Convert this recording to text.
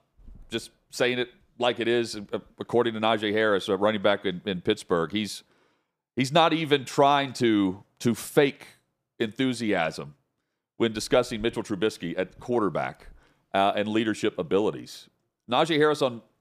just saying it like it is, according to Najee Harris, a running back in, in Pittsburgh. He's, he's not even trying to, to fake enthusiasm when discussing Mitchell Trubisky at quarterback uh, and leadership abilities. Najee Harris on